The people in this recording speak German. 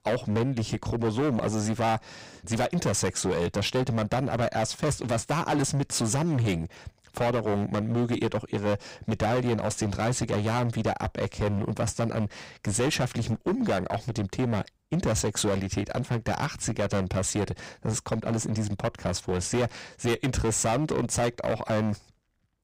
auch männliche Chromosomen. Also sie war, sie war intersexuell. Das stellte man dann aber erst fest. Und was da alles mit zusammenhing, Forderung, man möge ihr doch ihre Medaillen aus den 30er Jahren wieder aberkennen und was dann an gesellschaftlichem Umgang auch mit dem Thema Intersexualität Anfang der 80er dann passierte, das kommt alles in diesem Podcast vor, ist sehr, sehr interessant und zeigt auch ein